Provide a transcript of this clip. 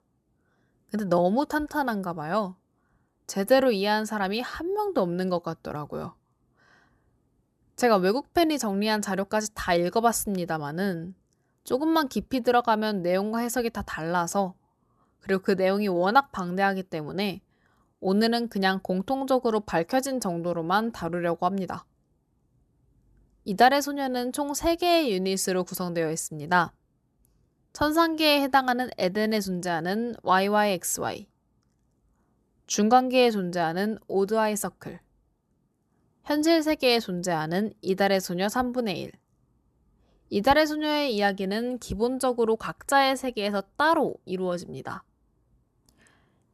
근데 너무 탄탄한가 봐요. 제대로 이해한 사람이 한 명도 없는 것 같더라고요. 제가 외국 팬이 정리한 자료까지 다 읽어 봤습니다만은 조금만 깊이 들어가면 내용과 해석이 다 달라서 그리고 그 내용이 워낙 방대하기 때문에 오늘은 그냥 공통적으로 밝혀진 정도로만 다루려고 합니다. 이달의 소녀는 총 3개의 유닛으로 구성되어 있습니다. 천상계에 해당하는 에덴에 존재하는 YYXY 중간계에 존재하는 오드아이 서클 현실 세계에 존재하는 이달의 소녀 3분의 1 이달의 소녀의 이야기는 기본적으로 각자의 세계에서 따로 이루어집니다.